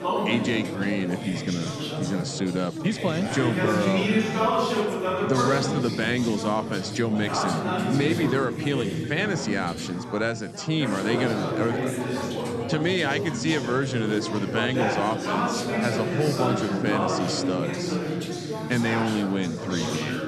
aj green if he's gonna he's gonna suit up he's playing joe burrow the rest of the Bengals offense, Joe Mixon, maybe they're appealing fantasy options, but as a team, are they going to? Uh, to me, I could see a version of this where the Bengals offense has a whole bunch of fantasy studs and they only win three